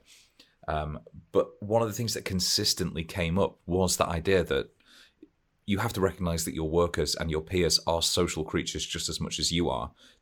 Um, but one of the things that consistently came up was the idea that you have to recognize that your workers and your peers are social creatures just as much as you are